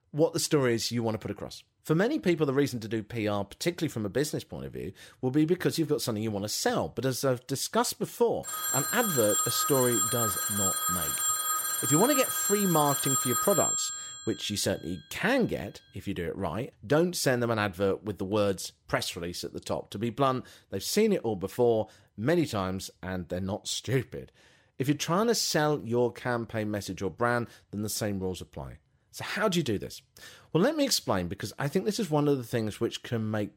what the stories you want to put across. For many people the reason to do PR, particularly from a business point of view, will be because you've got something you want to sell. But as I've discussed before, an advert a story does not make. If you want to get free marketing for your products, which you certainly can get if you do it right, don't send them an advert with the words press release at the top. To be blunt, they've seen it all before many times and they're not stupid. If you're trying to sell your campaign message or brand, then the same rules apply. So, how do you do this? Well, let me explain because I think this is one of the things which can make